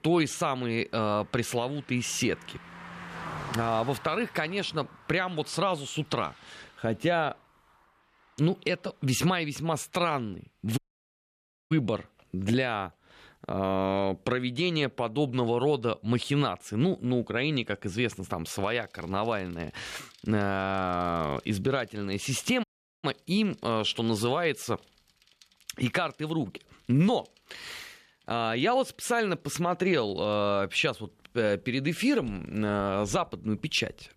той самой пресловутой сетки. Во-вторых, конечно, прямо вот сразу с утра. Хотя, ну, это весьма и весьма странный выбор для проведение подобного рода махинации. Ну, на Украине, как известно, там своя карнавальная избирательная система, им, что называется, и карты в руки. Но я вот специально посмотрел сейчас вот перед эфиром западную печать.